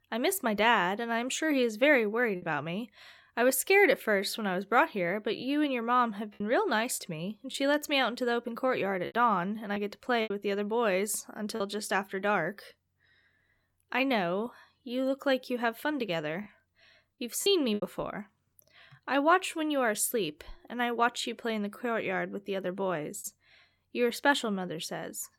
I miss my dad, and I'm sure he is very worried about me. I was scared at first when I was brought here, but you and your mom have been real nice to me. And she lets me out into the open courtyard at dawn, and I get to play with the other boys until just after dark. I know you look like you have fun together. You've seen me before. I watch when you are asleep, and I watch you play in the courtyard with the other boys. Your special mother says,